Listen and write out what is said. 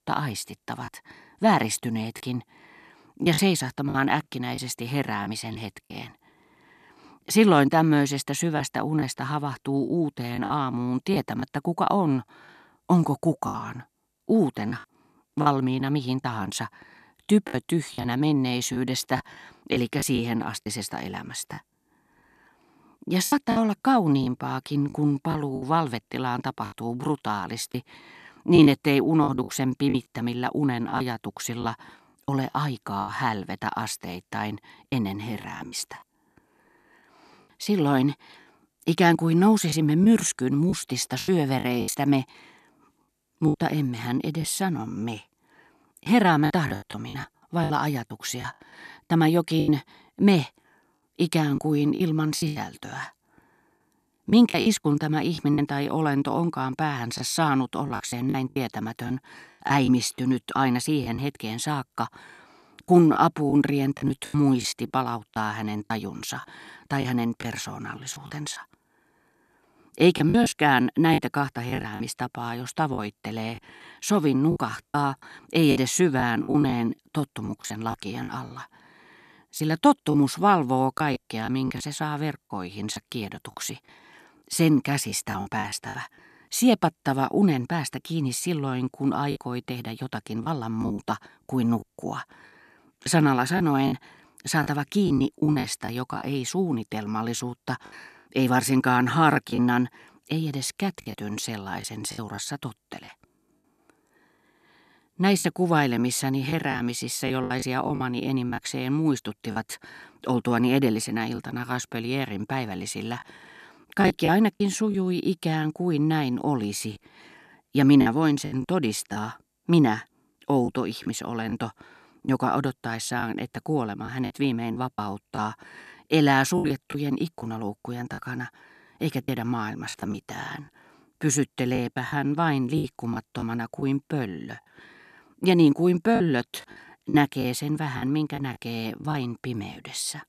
aistittavat, vääristyneetkin, ja seisahtamaan äkkinäisesti heräämisen hetkeen. Silloin tämmöisestä syvästä unesta havahtuu uuteen aamuun tietämättä, kuka on, onko kukaan, uutena, valmiina mihin tahansa, typö tyhjänä menneisyydestä, eli siihen astisesta elämästä. Ja saattaa olla kauniimpaakin, kun paluu valvettilaan tapahtuu brutaalisti, niin ettei unohduksen pimittämillä unen ajatuksilla ole aikaa hälvetä asteittain ennen heräämistä. Silloin ikään kuin nousisimme myrskyn mustista syövereistämme, mutta emmehän edes sanomme. Heräämme tahdottomina, vailla ajatuksia. Tämä jokin me ikään kuin ilman sisältöä. Minkä iskun tämä ihminen tai olento onkaan päähänsä saanut ollakseen näin tietämätön, äimistynyt aina siihen hetkeen saakka, kun apuun rientänyt muisti palauttaa hänen tajunsa tai hänen persoonallisuutensa. Eikä myöskään näitä kahta heräämistapaa, jos tavoittelee, sovin nukahtaa, ei edes syvään uneen tottumuksen lakien alla. Sillä tottumus valvoo kaikkea, minkä se saa verkkoihinsa kiedotuksi. Sen käsistä on päästävä. Siepattava unen päästä kiinni silloin, kun aikoi tehdä jotakin vallan muuta kuin nukkua. Sanalla sanoen saatava kiinni unesta, joka ei suunnitelmallisuutta, ei varsinkaan harkinnan, ei edes kätketyn sellaisen seurassa tottele. Näissä kuvailemissani heräämisissä, jollaisia omani enimmäkseen muistuttivat oltuani edellisenä iltana Raspellierin päivällisillä, kaikki ainakin sujui ikään kuin näin olisi. Ja minä voin sen todistaa, minä, outo ihmisolento joka odottaessaan, että kuolema hänet viimein vapauttaa, elää suljettujen ikkunaluukkujen takana, eikä tiedä maailmasta mitään. Pysytteleepä hän vain liikkumattomana kuin pöllö, ja niin kuin pöllöt, näkee sen vähän, minkä näkee vain pimeydessä.